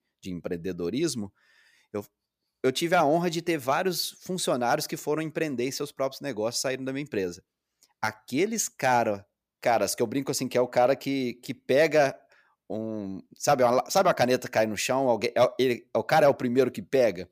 de empreendedorismo, eu, eu tive a honra de ter vários funcionários que foram empreender seus próprios negócios saíram da minha empresa. Aqueles caras caras que eu brinco assim que é o cara que que pega um sabe uma, sabe a caneta que cai no chão alguém, ele, ele, o cara é o primeiro que pega